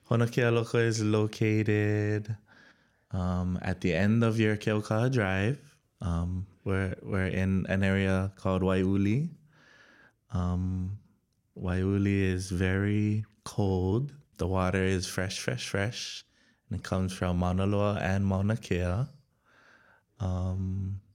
Honokea Loko is located um, at the end of your Keokaa Drive. Um, we're, we're in an area called Waiuli. Um, Waiuli is very cold. The water is fresh, fresh, fresh, and it comes from Mauna Loa and Mauna Kea. Um,